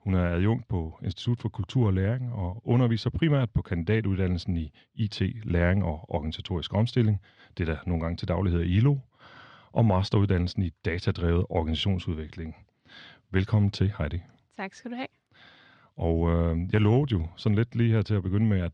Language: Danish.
Hun er adjunkt på Institut for Kultur og Læring og underviser primært på kandidatuddannelsen i IT-læring og organisatorisk omstilling, det der nogle gange til daglighed i ILO, og masteruddannelsen i datadrevet organisationsudvikling. Velkommen til Heidi. Tak skal du have. Og øh, jeg lovede jo sådan lidt lige her til at begynde med,